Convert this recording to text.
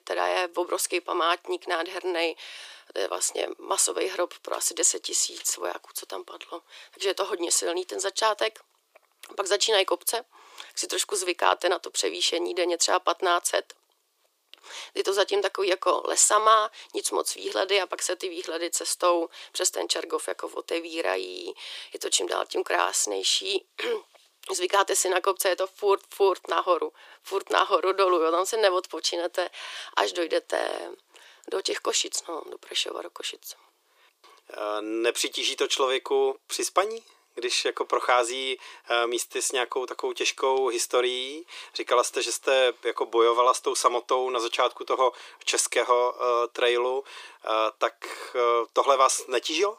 teda je obrovský památník, nádherný, to je vlastně masový hrob pro asi 10 tisíc vojáků, co tam padlo. Takže je to hodně silný ten začátek. Pak začínají kopce, si trošku zvykáte na to převýšení, denně třeba 1500. Je to zatím takový jako lesama, nic moc výhledy a pak se ty výhledy cestou přes ten Čargov jako otevírají. Je to čím dál tím krásnější. Zvykáte si na kopce, je to furt, furt nahoru, furt nahoru dolů. Jo. Tam si neodpočinete, až dojdete do těch košic, no, do Prešova, do košic. Nepřitíží to člověku při spaní, když jako prochází místy s nějakou takovou těžkou historií? Říkala jste, že jste jako bojovala s tou samotou na začátku toho českého uh, trailu. Uh, tak tohle vás netížilo?